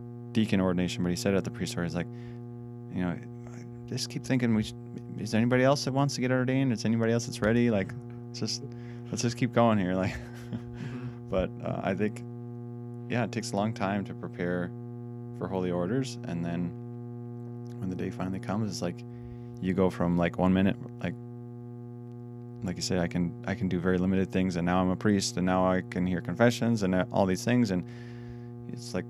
deacon ordination, but he said it at the priesthood, he's like, you know, I just keep thinking. We should, is there anybody else that wants to get ordained? Is there anybody else that's ready? Like, let's just let's just keep going here. Like, mm-hmm. but uh, I think. Yeah, it takes a long time to prepare for holy orders and then when the day finally comes it's like you go from like one minute like like you said, I can I can do very limited things and now I'm a priest and now I can hear confessions and all these things and it's like